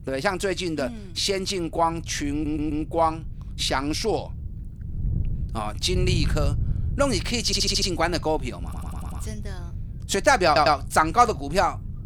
对，像最近的先进光、嗯、群光、翔硕，啊、哦，金利科，用你 K 就管的股票嘛，真的。所以代表涨高的股票